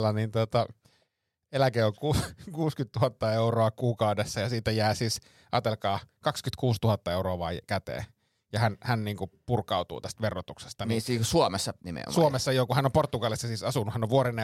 niin tuota, Eläke on 60 000 euroa kuukaudessa, ja siitä jää siis, ajatelkaa, 26 000 euroa vai käteen. Ja hän, hän niin kuin purkautuu tästä verotuksesta Niin siis Suomessa nimenomaan. Suomessa joku, hän on Portugalissa siis asunut, hän on